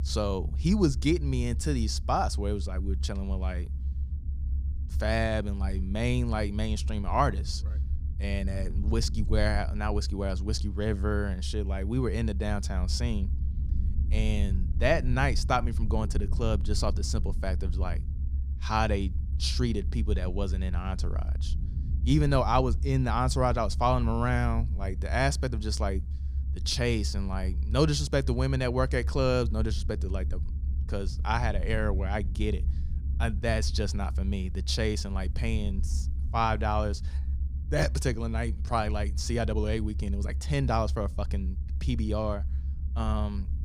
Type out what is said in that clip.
So he was getting me into these spots where it was like we were chilling with like Fab and like main, like mainstream artists. Right. And at Whiskey Warehouse, not Whiskey Warehouse, Whiskey River and shit like we were in the downtown scene. And that night stopped me from going to the club just off the simple fact of like how they, treated people that wasn't in the entourage. Even though I was in the entourage, I was following them around, like the aspect of just like the chase and like no disrespect to women that work at clubs, no disrespect to like the cause I had an era where I get it. I, that's just not for me. The chase and like paying five dollars that particular night, probably like CIAA weekend, it was like $10 for a fucking PBR. Um